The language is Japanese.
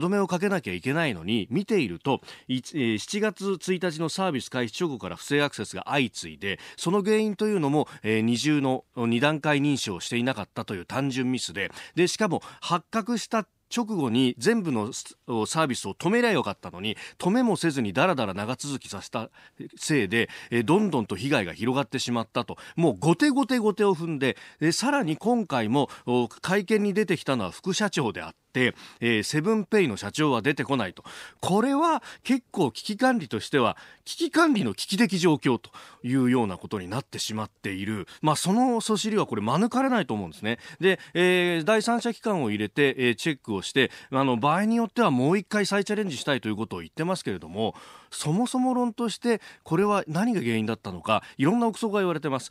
止めをかけなきゃいけないのに、見ていると、7月1日のサービス開始直後から不正アクセスが相次いで、その原因というのも二重の二段階認証をしていなかったという単純ミスで、でしかも発覚した直後に全部のサービスを止めりゃよかったのに、止めもせずにダラダラ長続きさせたせいで、どんどんと被害が広がってしまったと。もう後手後手後手を踏んで、さらに今回も会見に出てきたのは副社長であったえー、セブンペイの社長は出てこないとこれは結構危機管理としては危機管理の危機的状況というようなことになってしまっている、まあ、そのおそしりはこれ免れないと思うんですねで、えー、第三者機関を入れてチェックをしてあの場合によってはもう1回再チャレンジしたいということを言ってますけれどもそもそも論としてこれは何が原因だったのかいろんな憶測が言われてます